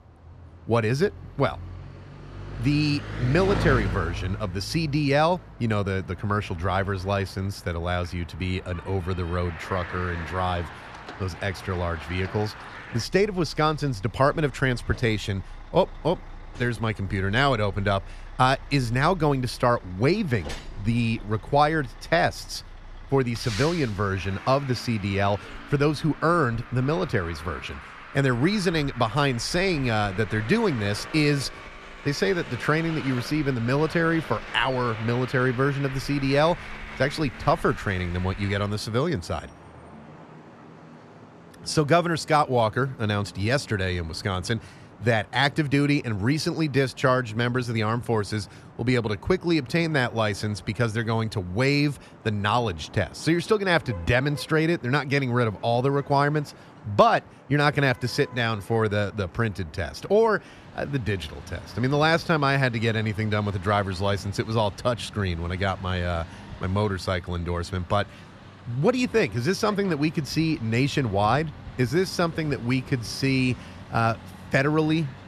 What is it? Well, the military version of the CDL, you know, the the commercial driver's license that allows you to be an over the road trucker and drive those extra large vehicles, the state of Wisconsin's Department of Transportation, oh oh, there's my computer now it opened up, uh, is now going to start waiving the required tests for the civilian version of the CDL for those who earned the military's version, and their reasoning behind saying uh, that they're doing this is. They say that the training that you receive in the military for our military version of the CDL is actually tougher training than what you get on the civilian side. So, Governor Scott Walker announced yesterday in Wisconsin that active duty and recently discharged members of the armed forces will be able to quickly obtain that license because they're going to waive the knowledge test. So, you're still going to have to demonstrate it, they're not getting rid of all the requirements but you're not going to have to sit down for the, the printed test or uh, the digital test i mean the last time i had to get anything done with a driver's license it was all touchscreen when i got my, uh, my motorcycle endorsement but what do you think is this something that we could see nationwide is this something that we could see uh, federally